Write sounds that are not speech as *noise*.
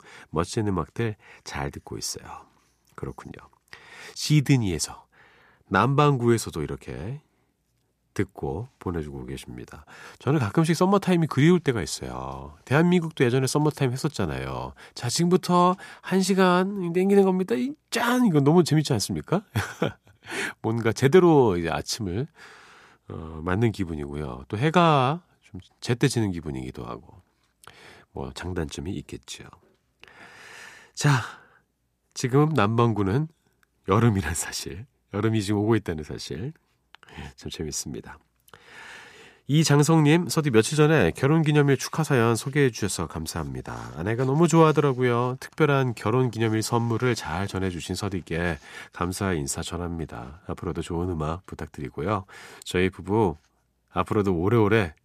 멋진 음악들 잘 듣고 있어요. 그렇군요. 시든이에서 남방구에서도 이렇게 듣고 보내주고 계십니다. 저는 가끔씩 썸머타임이 그리울 때가 있어요. 대한민국도 예전에 썸머타임 했었잖아요. 자, 지금부터 한 시간 땡기는 겁니다. 짠! 이거 너무 재밌지 않습니까? *laughs* 뭔가 제대로 이제 아침을 어, 맞는 기분이고요. 또 해가 좀 제때 지는 기분이기도 하고. 뭐, 장단점이 있겠죠. 자, 지금 남방구는 여름이란 사실. 여름이 지금 오고 있다는 사실. 참 재밌습니다. 이장성님, 서디 며칠 전에 결혼기념일 축하사연 소개해 주셔서 감사합니다. 아내가 너무 좋아하더라고요. 특별한 결혼기념일 선물을 잘 전해 주신 서디께 감사 인사 전합니다. 앞으로도 좋은 음악 부탁드리고요. 저희 부부 앞으로도 오래오래